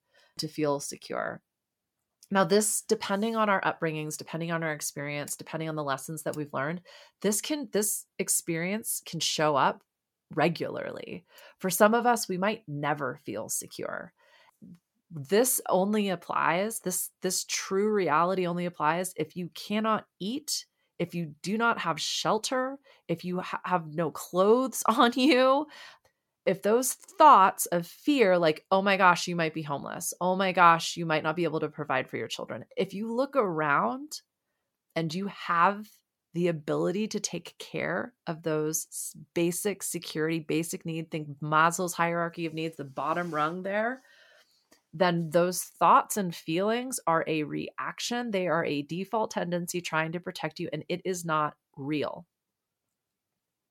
to feel secure now this depending on our upbringings depending on our experience depending on the lessons that we've learned this can this experience can show up regularly for some of us we might never feel secure this only applies this this true reality only applies if you cannot eat if you do not have shelter, if you ha- have no clothes on you, if those thoughts of fear like oh my gosh, you might be homeless. Oh my gosh, you might not be able to provide for your children. If you look around and you have the ability to take care of those basic security basic need, think Maslow's hierarchy of needs, the bottom rung there, then those thoughts and feelings are a reaction. They are a default tendency trying to protect you, and it is not real.